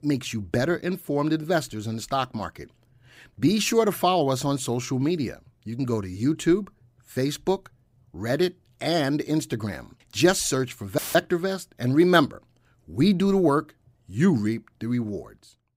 makes you better informed investors in the stock market. Be sure to follow us on social media. You can go to YouTube, Facebook, Reddit, and Instagram. Just search for VectorVest and remember we do the work, you reap the rewards.